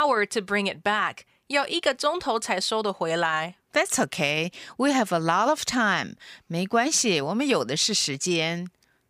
to bring it back. 要一个钟头才收得回来。That's okay, we have a lot of time.